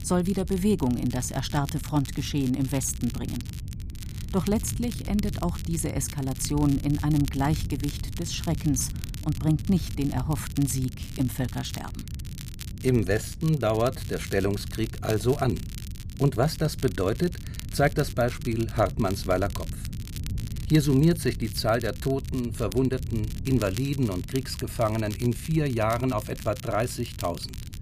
soll wieder Bewegung in das erstarrte Frontgeschehen im Westen bringen. Doch letztlich endet auch diese Eskalation in einem Gleichgewicht des Schreckens und bringt nicht den erhofften Sieg im Völkersterben. Im Westen dauert der Stellungskrieg also an. Und was das bedeutet, zeigt das Beispiel Hartmannsweiler Kopf. Hier summiert sich die Zahl der Toten, Verwundeten, Invaliden und Kriegsgefangenen in vier Jahren auf etwa